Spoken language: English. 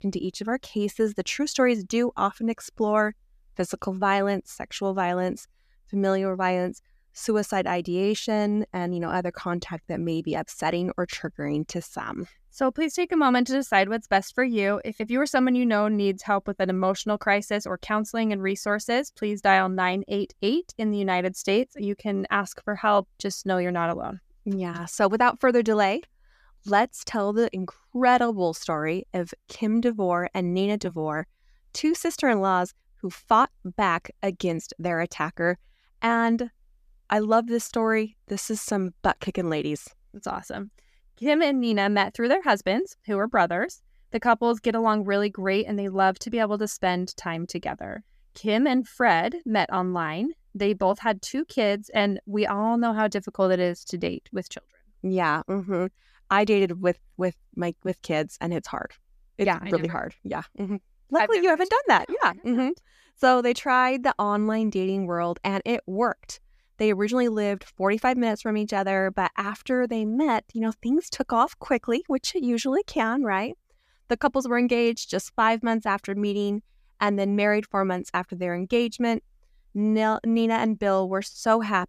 into each of our cases, the true stories do often explore physical violence, sexual violence, familial violence, suicide ideation, and you know other contact that may be upsetting or triggering to some. So please take a moment to decide what's best for you. If, if you or someone you know needs help with an emotional crisis or counseling and resources, please dial nine eight eight in the United States. You can ask for help. Just know you're not alone. Yeah. So without further delay. Let's tell the incredible story of Kim DeVore and Nina DeVore, two sister in laws who fought back against their attacker. And I love this story. This is some butt kicking ladies. It's awesome. Kim and Nina met through their husbands, who are brothers. The couples get along really great and they love to be able to spend time together. Kim and Fred met online. They both had two kids, and we all know how difficult it is to date with children. Yeah. Mm hmm i dated with with my, with kids and it's hard it's yeah, really I hard yeah mm-hmm. luckily you haven't done that you know, yeah mm-hmm. so they tried the online dating world and it worked they originally lived 45 minutes from each other but after they met you know things took off quickly which usually can right the couples were engaged just five months after meeting and then married four months after their engagement N- nina and bill were so